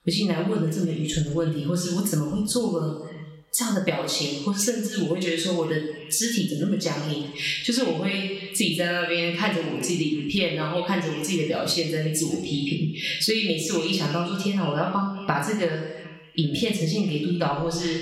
我竟然问了这么愚蠢的问题，或是我怎么会做了这样的表情，或是甚至我会觉得说我的肢体怎么那么僵硬？就是我会自己在那边看着我自己的影片，然后看着我自己的表现，在那边自我批评。所以每次我一想到说天哪！我要帮把这个影片呈现给督导或是